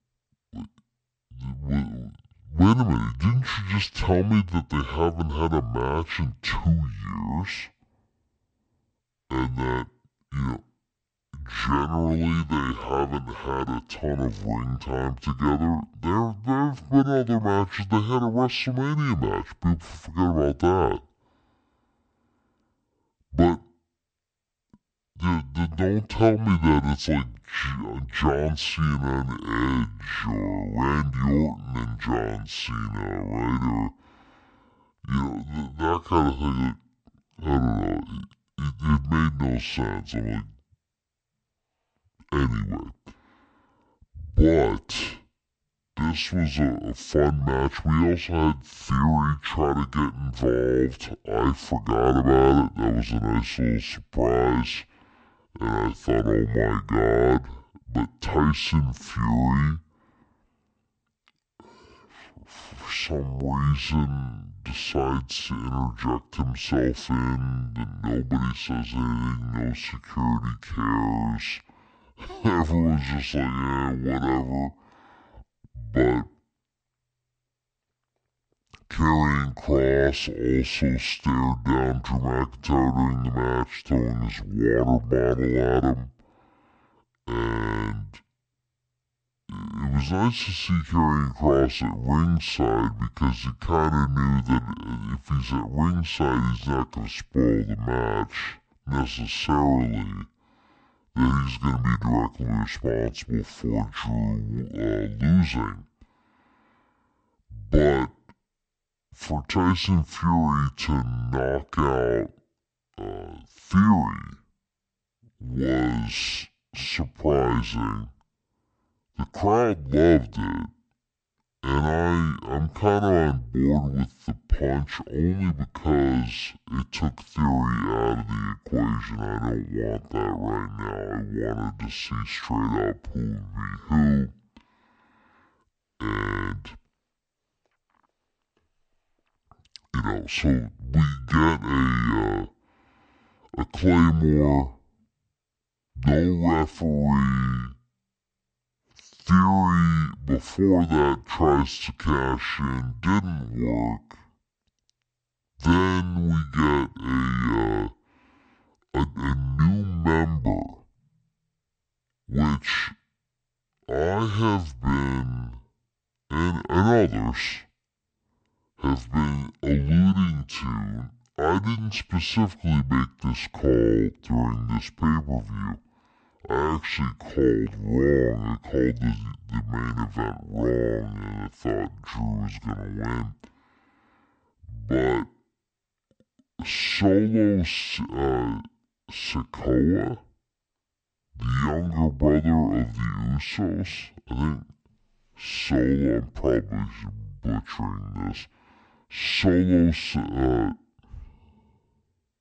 wait a minute didn't you just tell me that they haven't had a match in two years and that you know generally they haven't had a ton of ring time together there, there have been other matches they had a wrestlemania match people forget about that but don't tell me that it's like John Cena and Edge or Randy Orton and John Cena, right? Or, you know, that kind of thing. Like, I don't know. It, it made no sense. I'm like, anyway. But this was a fun match. We also had Theory try to get involved. I forgot about it. That was a nice little surprise. And I thought, oh my God. But Tyson Fury, for, for some reason, decides to interject himself in that nobody says anything. No security cares. Everyone's just like, eh, whatever. But carrying cross also stared down drew mcintyre during the match throwing his water bottle at him and it was nice to see carrying cross at ringside because he kind of knew that if he's at ringside he's not going to spoil the match necessarily that he's going to be directly responsible for drew uh, losing but for tyson fury to knock out uh, theory was surprising the crowd loved it and i am kind of on board with the punch only because it took theory out of the equation i don't want that right now i wanted to see straight up who would be who and you know so we get a uh, a claymore no referee theory before that tries to cash in didn't work then we get a uh, a, a new member which i have been and, and others have been alluding to. I didn't specifically make this call during this pay per view. I actually called wrong. I called the, the main event wrong and I thought Drew was going to win. But Solo uh, Sekoa, the younger brother of the Usos, I think Solo, I'm probably butchering this. Solo uh,